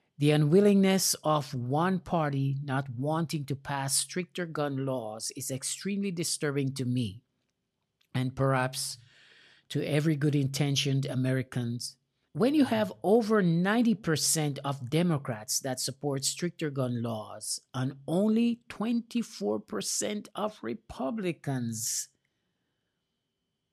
the unwillingness of one party not wanting to pass stricter gun laws is extremely disturbing to me and perhaps to every good-intentioned americans when you have over 90% of democrats that support stricter gun laws and only 24% of republicans